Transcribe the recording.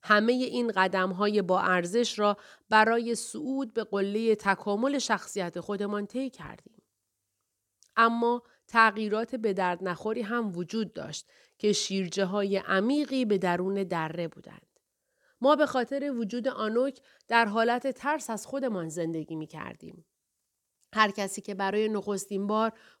همه این قدم های با ارزش را برای سعود به قله تکامل شخصیت خودمان طی کردیم. اما تغییرات به درد نخوری هم وجود داشت که شیرجه های عمیقی به درون دره بودند. ما به خاطر وجود آنوک در حالت ترس از خودمان زندگی می کردیم. هر کسی که برای نخستین بار